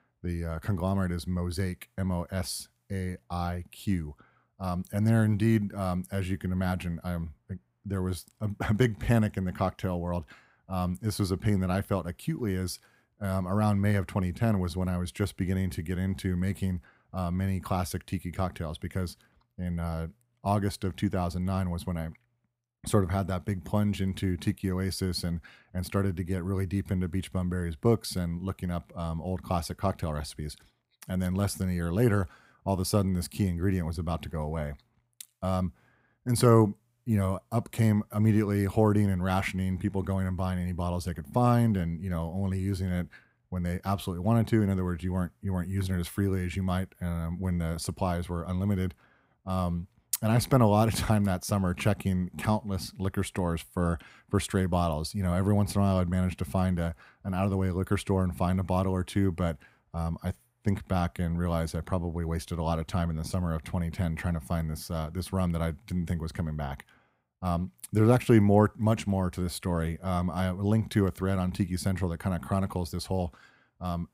the uh, conglomerate is Mosaic M O S A I Q, and there indeed, um, as you can imagine, I'm there was a, a big panic in the cocktail world um, this was a pain that i felt acutely as um, around may of 2010 was when i was just beginning to get into making uh, many classic tiki cocktails because in uh, august of 2009 was when i sort of had that big plunge into tiki oasis and and started to get really deep into beach bumberry's books and looking up um, old classic cocktail recipes and then less than a year later all of a sudden this key ingredient was about to go away um, and so you know, up came immediately hoarding and rationing, people going and buying any bottles they could find and, you know, only using it when they absolutely wanted to. In other words, you weren't, you weren't using it as freely as you might um, when the supplies were unlimited. Um, and I spent a lot of time that summer checking countless liquor stores for, for stray bottles. You know, every once in a while I'd manage to find a, an out of the way liquor store and find a bottle or two. But um, I think back and realize I probably wasted a lot of time in the summer of 2010 trying to find this, uh, this rum that I didn't think was coming back. Um, there's actually more, much more to this story. Um, I have a link to a thread on Tiki Central that kind of chronicles this whole um,